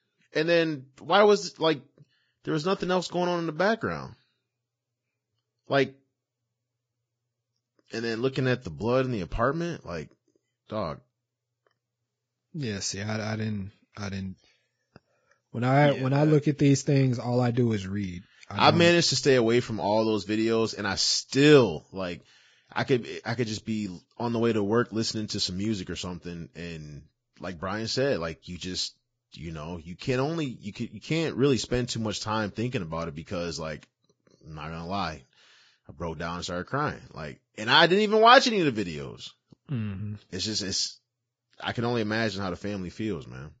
And then why was it like there was nothing else going on in the background? Like and then looking at the blood in the apartment, like, dog yeah see I, I didn't i didn't when i yeah, when man. i look at these things all i do is read i've managed to stay away from all those videos and i still like i could i could just be on the way to work listening to some music or something and like brian said like you just you know you can't only you, can, you can't really spend too much time thinking about it because like i'm not gonna lie i broke down and started crying like and i didn't even watch any of the videos mm-hmm. it's just it's I can only imagine how the family feels, man.